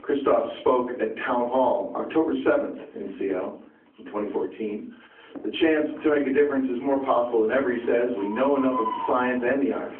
Christoph spoke at Town Hall October 7th in Seattle in 2014. The chance to make a difference is more possible than ever, he says. We know enough of the science and the art,